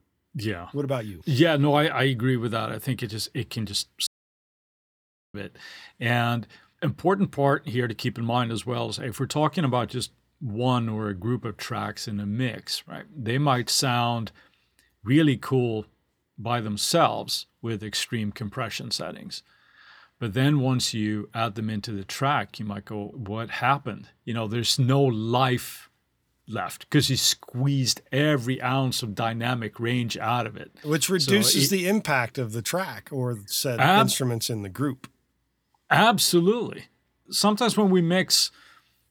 yeah what about you yeah no I, I agree with that i think it just it can just of it and important part here to keep in mind as well is if we're talking about just one or a group of tracks in a mix right they might sound really cool by themselves with extreme compression settings but then once you add them into the track you might go what happened you know there's no life Left because he squeezed every ounce of dynamic range out of it, which reduces so he, the impact of the track or said ab- instruments in the group. Absolutely. Sometimes when we mix,